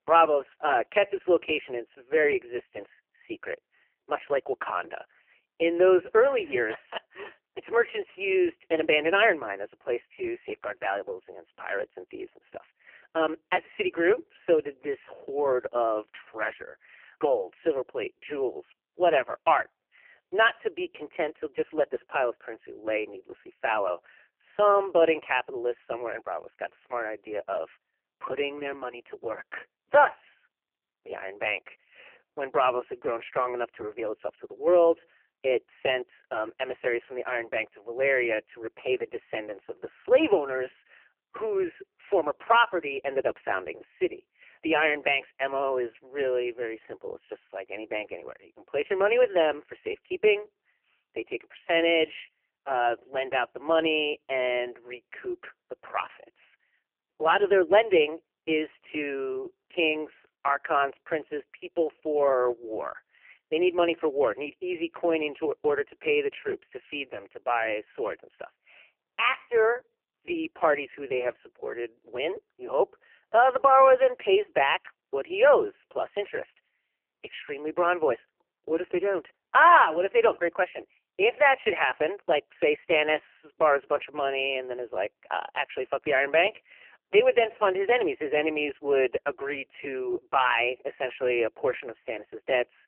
bravos uh, kept its location and its very existence secret much like wakanda in those early years, its merchants used an abandoned iron mine as a place to safeguard valuables against pirates and thieves and stuff. Um, as the city grew, so did this hoard of treasure. gold, silver plate, jewels, whatever art. not to be content to just let this pile of currency lay needlessly fallow, some budding capitalist somewhere in bravos got the smart idea of putting their money to work. thus, the iron bank. when bravos had grown strong enough to reveal itself to the world, it sent um, emissaries from the Iron Bank to Valeria to repay the descendants of the slave owners whose former property ended up founding the city. The Iron Bank's MO is really very simple. It's just like any bank anywhere. You can place your money with them for safekeeping, they take a percentage, uh, lend out the money, and recoup the profits. A lot of their lending is to kings, archons, princes, people for war. They need money for war. Need easy coin in to order to pay the troops, to feed them, to buy swords and stuff. After the parties who they have supported win, you hope uh, the borrower then pays back what he owes plus interest. Extremely broad voice. What if they don't? Ah, what if they don't? Great question. If that should happen, like say Stannis borrows a bunch of money and then is like, uh, actually, fuck the Iron Bank they would then fund his enemies his enemies would agree to buy essentially a portion of stannis's debts